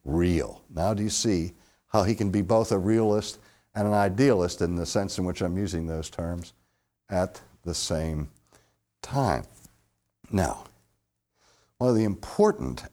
real. Now, do you see how he can be both a realist and an idealist in the sense in which I'm using those terms at the same time? Now, one of the important